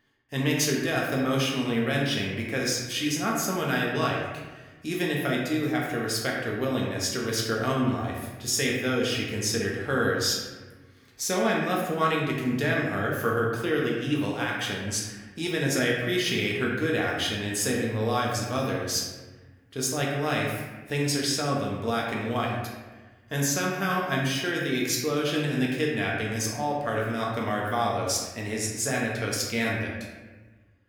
and makes her death emotionally wrenching because she's not someone I like, even if I do have to respect her willingness to risk her own life to save those she considered hers. So I'm left wanting to condemn her for her clearly evil actions, even as I appreciate her good action in saving the lives of others. Just like life, things are seldom black and white, and somehow I'm sure the explosion and the kidnapping is all part of Malcolm Ardvalos and his Xanatos gambit.